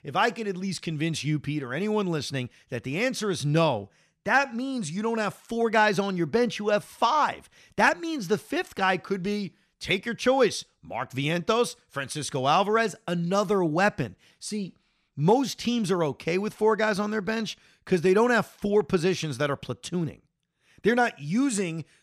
if I can at least convince you, Pete, or anyone listening, that the answer is no. That means you don't have four guys on your bench. You have five. That means the fifth guy could be, take your choice, Mark Vientos, Francisco Alvarez, another weapon. See, most teams are okay with four guys on their bench because they don't have four positions that are platooning. They're not using